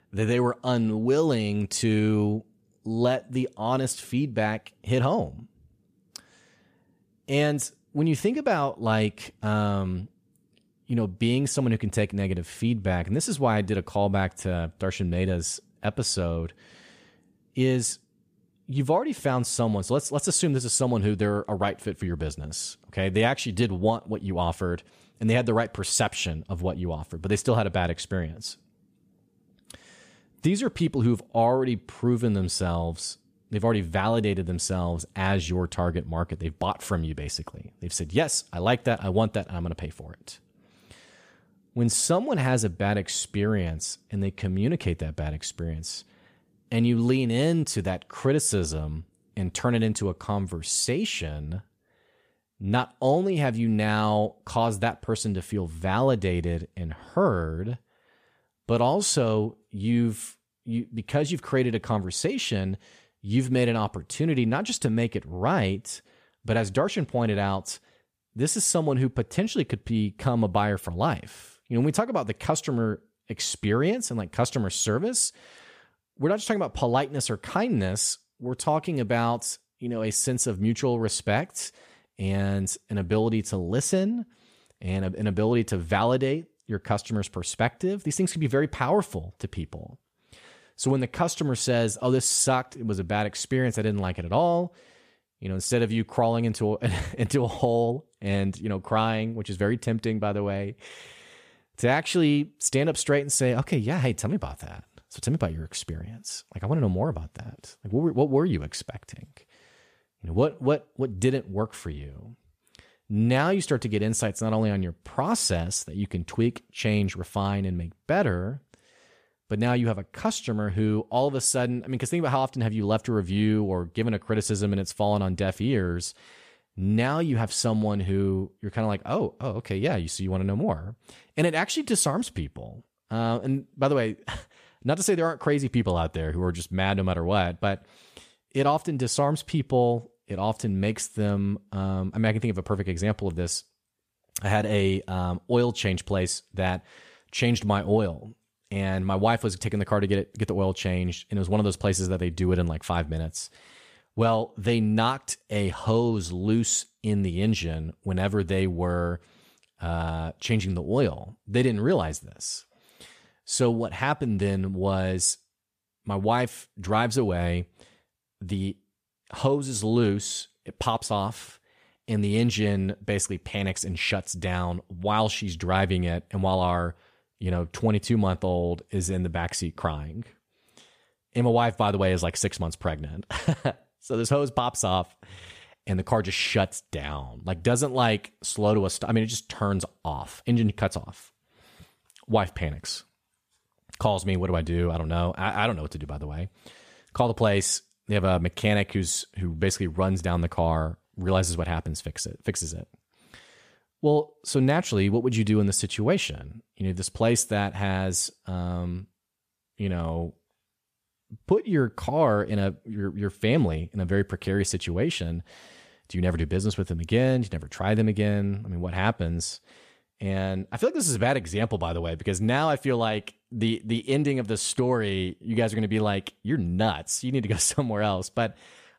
That they were unwilling to let the honest feedback hit home, and when you think about like, um, you know, being someone who can take negative feedback, and this is why I did a callback to Darshan Mehta's episode, is you've already found someone. So let's let's assume this is someone who they're a right fit for your business. Okay, they actually did want what you offered, and they had the right perception of what you offered, but they still had a bad experience. These are people who've already proven themselves, they've already validated themselves as your target market. They've bought from you, basically. They've said, Yes, I like that. I want that. And I'm going to pay for it. When someone has a bad experience and they communicate that bad experience and you lean into that criticism and turn it into a conversation, not only have you now caused that person to feel validated and heard. But also, you've you, because you've created a conversation, you've made an opportunity not just to make it right, but as Darshan pointed out, this is someone who potentially could become a buyer for life. You know, when we talk about the customer experience and like customer service, we're not just talking about politeness or kindness. We're talking about you know a sense of mutual respect and an ability to listen and an ability to validate. Your customer's perspective; these things can be very powerful to people. So, when the customer says, "Oh, this sucked; it was a bad experience; I didn't like it at all," you know, instead of you crawling into a, into a hole and you know crying, which is very tempting, by the way, to actually stand up straight and say, "Okay, yeah, hey, tell me about that." So, tell me about your experience. Like, I want to know more about that. Like, what were, what were you expecting? You know, what what what didn't work for you? Now you start to get insights not only on your process that you can tweak, change, refine, and make better, but now you have a customer who, all of a sudden, I mean, because think about how often have you left a review or given a criticism and it's fallen on deaf ears. Now you have someone who you're kind of like, oh, oh, okay, yeah. So you see, you want to know more, and it actually disarms people. Uh, and by the way, not to say there aren't crazy people out there who are just mad no matter what, but it often disarms people it often makes them um, i mean i can think of a perfect example of this i had a um, oil change place that changed my oil and my wife was taking the car to get it get the oil changed and it was one of those places that they do it in like five minutes well they knocked a hose loose in the engine whenever they were uh, changing the oil they didn't realize this so what happened then was my wife drives away the Hose is loose, it pops off, and the engine basically panics and shuts down while she's driving it. And while our, you know, 22 month old is in the backseat crying. And my wife, by the way, is like six months pregnant. so this hose pops off, and the car just shuts down. Like, doesn't like slow to a stop. I mean, it just turns off. Engine cuts off. Wife panics, calls me. What do I do? I don't know. I, I don't know what to do, by the way. Call the place. They have a mechanic who's, who basically runs down the car, realizes what happens, fix it, fixes it. Well, so naturally, what would you do in this situation? You know, this place that has, um, you know, put your car in a, your, your family in a very precarious situation. Do you never do business with them again? Do you never try them again? I mean, what happens? And I feel like this is a bad example, by the way, because now I feel like, the the ending of the story you guys are going to be like you're nuts you need to go somewhere else but